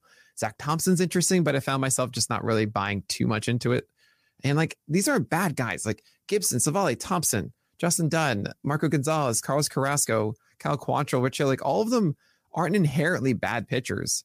Zach Thompson's interesting, but I found myself just not really buying too much into it. And like these are bad guys. Like Gibson, Savali, Thompson, Justin Dunn, Marco Gonzalez, Carlos Carrasco, Kyle Quantrill, which like all of them aren't inherently bad pitchers.